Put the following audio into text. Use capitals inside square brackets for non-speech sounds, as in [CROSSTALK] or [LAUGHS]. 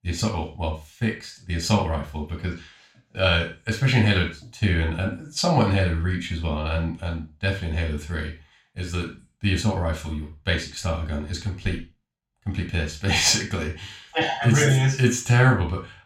the assault well fixed the assault rifle because uh, especially in Halo Two and, and somewhat in Halo Reach as well and, and definitely in Halo Three is that the assault rifle your basic starter gun is complete complete piss basically [LAUGHS] yeah, it it's, really is it's terrible but